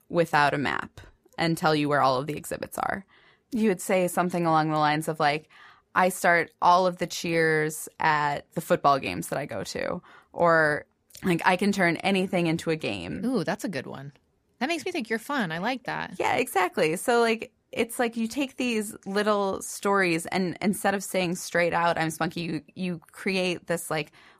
without a map. And tell you where all of the exhibits are. You would say something along the lines of, like, I start all of the cheers at the football games that I go to, or, like, I can turn anything into a game. Ooh, that's a good one. That makes me think you're fun. I like that. Yeah, exactly. So, like, it's like you take these little stories, and instead of saying straight out, I'm spunky, you, you create this, like,